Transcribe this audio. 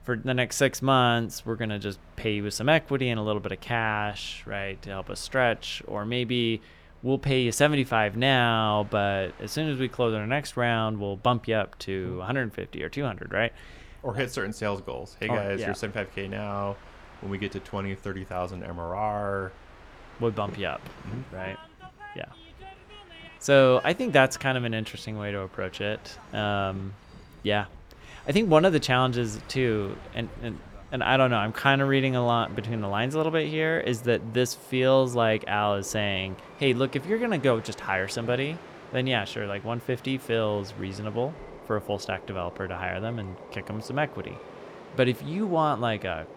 for the next six months, we're gonna just pay you with some equity and a little bit of cash, right, to help us stretch. Or maybe we'll pay you seventy-five now, but as soon as we close in our next round, we'll bump you up to mm-hmm. one hundred and fifty or two hundred, right? Or hit certain sales goals. Hey oh, guys, yeah. you're seventy-five K now. When we get to twenty or thirty thousand MRR, we'll bump you up, mm-hmm. right? yeah so I think that's kind of an interesting way to approach it um, yeah I think one of the challenges too and, and and I don't know I'm kind of reading a lot between the lines a little bit here is that this feels like al is saying hey look if you're gonna go just hire somebody then yeah sure like 150 feels reasonable for a full stack developer to hire them and kick them some equity but if you want like a